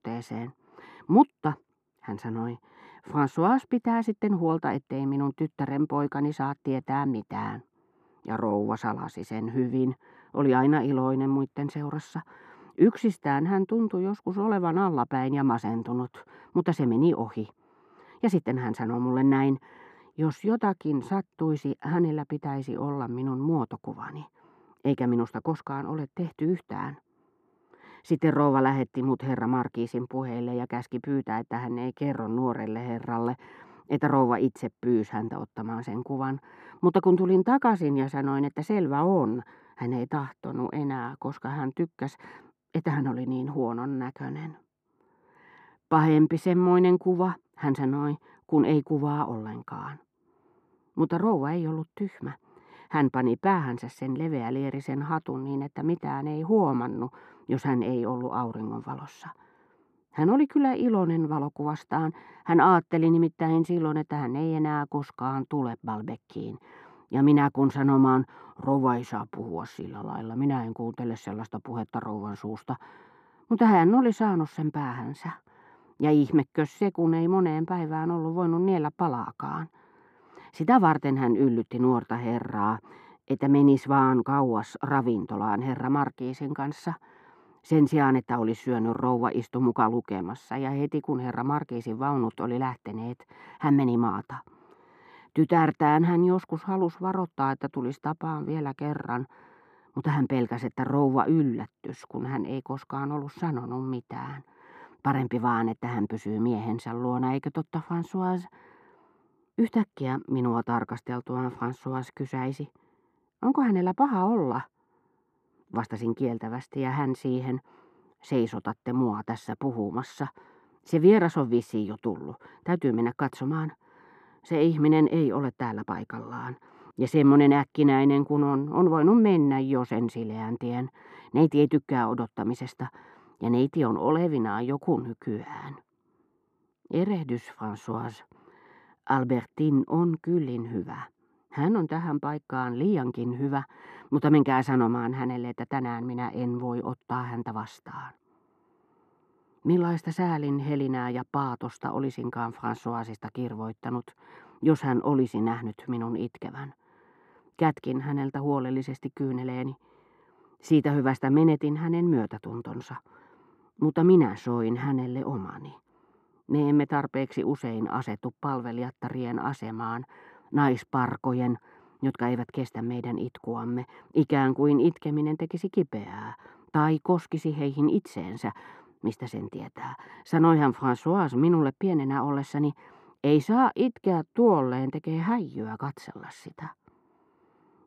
Mutta... Hän sanoi, François pitää sitten huolta, ettei minun tyttären poikani saa tietää mitään. Ja rouva salasi sen hyvin, oli aina iloinen muiden seurassa. Yksistään hän tuntui joskus olevan allapäin ja masentunut, mutta se meni ohi. Ja sitten hän sanoi mulle näin: Jos jotakin sattuisi, hänellä pitäisi olla minun muotokuvani, eikä minusta koskaan ole tehty yhtään. Sitten rouva lähetti mut herra Markiisin puheille ja käski pyytää, että hän ei kerro nuorelle herralle, että rouva itse pyysi häntä ottamaan sen kuvan. Mutta kun tulin takaisin ja sanoin, että selvä on, hän ei tahtonut enää, koska hän tykkäs. Että hän oli niin huonon näköinen. Pahempi semmoinen kuva, hän sanoi, kun ei kuvaa ollenkaan. Mutta rouva ei ollut tyhmä. Hän pani päähänsä sen leveälierisen hatun niin, että mitään ei huomannut, jos hän ei ollut auringonvalossa. Hän oli kyllä iloinen valokuvastaan. Hän ajatteli nimittäin silloin, että hän ei enää koskaan tule Balbekkiin. Ja minä kun sanomaan, rouva ei saa puhua sillä lailla. Minä en kuuntele sellaista puhetta rouvan suusta. Mutta hän oli saanut sen päähänsä. Ja ihmekkös se, kun ei moneen päivään ollut voinut niellä palaakaan. Sitä varten hän yllytti nuorta herraa, että menisi vaan kauas ravintolaan herra Markiisin kanssa. Sen sijaan, että olisi syönyt rouva istu lukemassa. Ja heti kun herra Markiisin vaunut oli lähteneet, hän meni maata. Tytärtään hän joskus halusi varottaa, että tulisi tapaan vielä kerran, mutta hän pelkäsi, että rouva yllättyisi, kun hän ei koskaan ollut sanonut mitään. Parempi vaan, että hän pysyy miehensä luona, eikö totta, François? Yhtäkkiä minua tarkasteltuaan François kysäisi, onko hänellä paha olla? Vastasin kieltävästi ja hän siihen, seisotatte mua tässä puhumassa. Se vieras on visi jo tullut, täytyy mennä katsomaan se ihminen ei ole täällä paikallaan. Ja semmonen äkkinäinen kun on, on voinut mennä jo sen sileän tien. Neiti ei tykkää odottamisesta, ja neiti on olevinaan joku nykyään. Erehdys, François. Albertin on kyllin hyvä. Hän on tähän paikkaan liiankin hyvä, mutta menkää sanomaan hänelle, että tänään minä en voi ottaa häntä vastaan. Millaista säälin helinää ja paatosta olisinkaan fransuasista kirvoittanut, jos hän olisi nähnyt minun itkevän? Kätkin häneltä huolellisesti kyyneleeni. Siitä hyvästä menetin hänen myötätuntonsa, mutta minä soin hänelle omani. Me emme tarpeeksi usein asetu palvelijattarien asemaan, naisparkojen, jotka eivät kestä meidän itkuamme. Ikään kuin itkeminen tekisi kipeää tai koskisi heihin itseensä. Mistä sen tietää? Sanoihan François minulle pienenä ollessani, ei saa itkeä tuolleen, tekee häijyä katsella sitä.